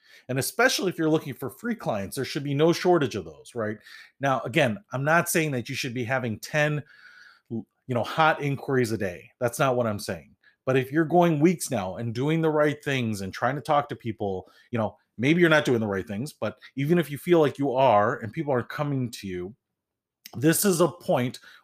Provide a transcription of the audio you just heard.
and especially if you're looking for free clients there should be no shortage of those right now again i'm not saying that you should be having 10 you know hot inquiries a day that's not what i'm saying but if you're going weeks now and doing the right things and trying to talk to people you know maybe you're not doing the right things but even if you feel like you are and people are coming to you this is a point